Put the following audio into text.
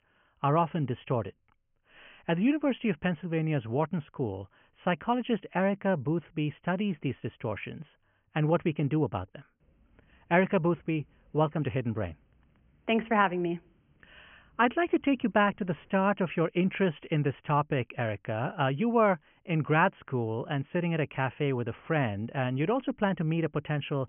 are often distorted. At the University of Pennsylvania's Wharton School, psychologist Erica Boothby studies these distortions and what we can do about them. Erica Boothby, welcome to Hidden Brain. Thanks for having me. I'd like to take you back to the start of your interest in this topic, Erica. Uh, you were in grad school and sitting at a cafe with a friend, and you'd also planned to meet a potential